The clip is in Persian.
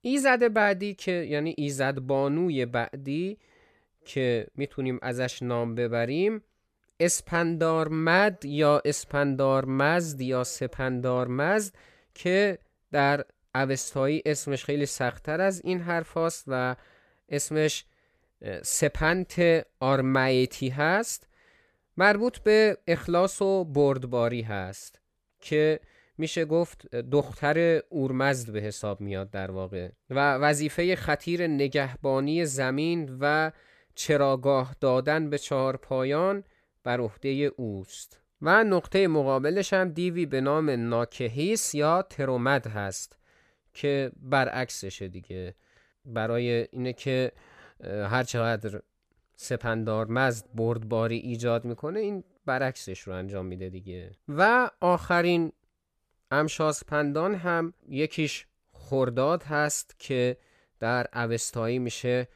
ایزد بعدی که یعنی ایزد بانوی بعدی که میتونیم ازش نام ببریم اسپندارمد یا اسپندار مزد یا سپندار مزد که در اوستایی اسمش خیلی سختتر از این حرف هست و اسمش سپنت آرمیتی هست مربوط به اخلاص و بردباری هست که میشه گفت دختر اورمزد به حساب میاد در واقع و وظیفه خطیر نگهبانی زمین و چراگاه دادن به چهار پایان بر عهده اوست و نقطه مقابلش هم دیوی به نام ناکهیس یا ترومد هست که برعکسشه دیگه برای اینه که هرچقدر سپندار مزد بردباری ایجاد میکنه این برعکسش رو انجام میده دیگه و آخرین امشاز پندان هم یکیش خورداد هست که در اوستایی میشه